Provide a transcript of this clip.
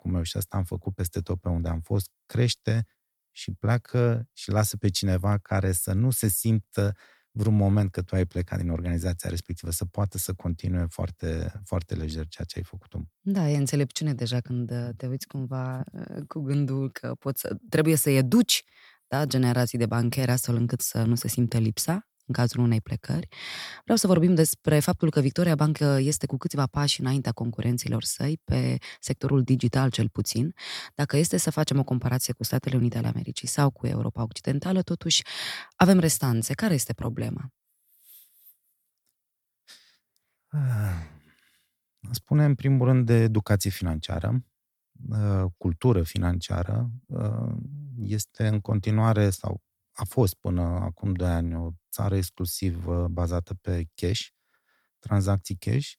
meu și asta am făcut peste tot pe unde am fost, crește și pleacă și lasă pe cineva care să nu se simtă vreun moment că tu ai plecat din organizația respectivă, să poată să continue foarte, foarte lejer ceea ce ai făcut tu. Da, e înțelepciune deja când te uiți cumva cu gândul că poți, trebuie să-i duci generații de banche, astfel încât să nu se simtă lipsa în cazul unei plecări. Vreau să vorbim despre faptul că Victoria bancă este cu câțiva pași înaintea concurenților săi, pe sectorul digital, cel puțin. Dacă este să facem o comparație cu Statele Unite ale Americii sau cu Europa Occidentală, totuși avem restanțe. Care este problema? Spunem, în primul rând, de educație financiară. Cultură financiară este în continuare sau a fost până acum doi ani o țară exclusiv bazată pe cash, tranzacții cash,